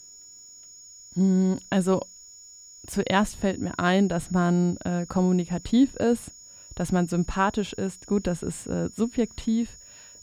Also zuerst fällt mir ein, dass man äh, kommunikativ ist, dass man sympathisch ist. Gut, das ist äh, subjektiv,